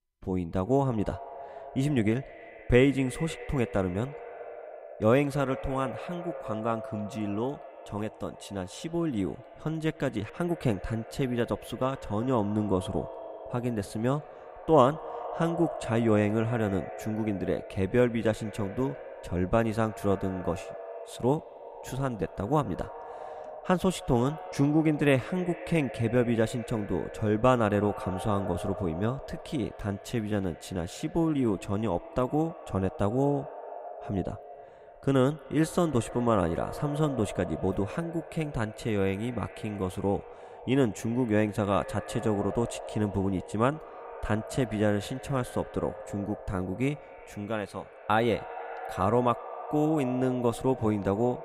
보인다고 합니다. 26일 베이징 소식통에 따르면 여행사를 통한 한국 관광 금지일로 정했던 지난 15일 이후 현재까지 한국행 단체 비자 접수가 전혀 없는 것으로 확인됐으며 또한 한국 자유여행을 하려는 중국인들의 개별 비자 신청도 절반 이상 줄어든 것으로 추산됐다고 합니다. 한 소식통은 중국인들의 한국행 개별 비자 신청도 절반 아래로 감소한 것으로 보이며 특히 단체 비자는 지난 15일 이후 전혀 없다고 전했다고 합니다. 그는 1선 도시뿐만 아니라 3선 도시까지 모두 한국행 단체 여행이 막힌 것으로, 이는 중국 여행사가 자체적으로도 지키는 부분이 있지만, 단체 비자를 신청할 수 없도록 중국 당국이 중간에서 아예 가로막고 있는 것으로 보인다고